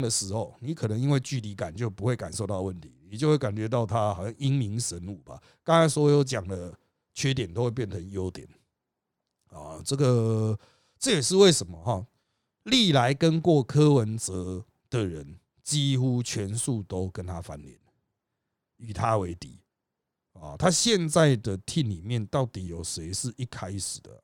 的时候，你可能因为距离感就不会感受到问题，你就会感觉到他好像英明神武吧。刚才所有讲的缺点都会变成优点。啊，这个这也是为什么哈，历来跟过柯文哲的人几乎全数都跟他翻脸，与他为敌。啊，他现在的 team 里面到底有谁是一开始的